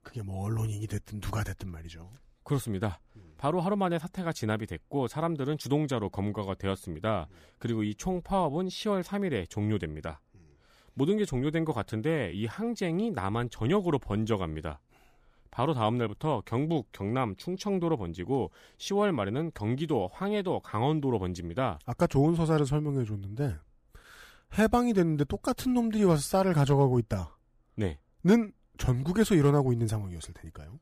그게 뭐 언론인이 됐든 누가 됐든 말이죠. 그렇습니다. 바로 하루 만에 사태가 진압이 됐고 사람들은 주동자로 검거가 되었습니다. 그리고 이총 파업은 10월 3일에 종료됩니다. 모든 게 종료된 것 같은데 이 항쟁이 남한 전역으로 번져갑니다. 바로 다음 날부터 경북, 경남, 충청도로 번지고, 10월 말에는 경기도, 황해도, 강원도로 번집니다. 아까 좋은 서사를 설명해 줬는데, 해방이 됐는데 똑같은 놈들이 와서 쌀을 가져가고 있다. 네. 는 전국에서 일어나고 있는 상황이었을 테니까요.